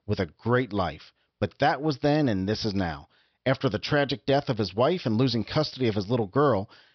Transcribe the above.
with a great life. But that was then, and this is now. After the tragic death of his wife and losing custody of his little girl,